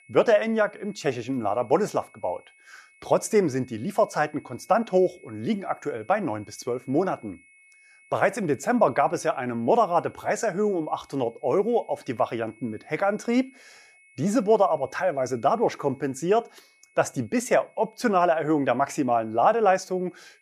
wird der Enjak im tschechischen Lader Bodislav gebaut. Trotzdem sind die Lieferzeiten konstant hoch und liegen aktuell bei 9 bis 12 Monaten. Bereits im Dezember gab es ja eine moderate Preiserhöhung um 800 Euro auf die Varianten mit Heckantrieb. Diese wurde aber teilweise dadurch kompensiert, dass die bisher optionale Erhöhung der maximalen Ladeleistung